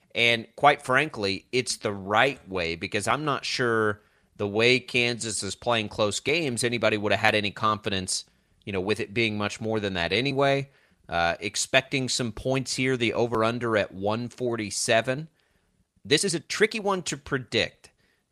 and quite frankly it's the right way because i'm not sure the way kansas is playing close games anybody would have had any confidence you know with it being much more than that anyway uh expecting some points here the over under at 147 this is a tricky one to predict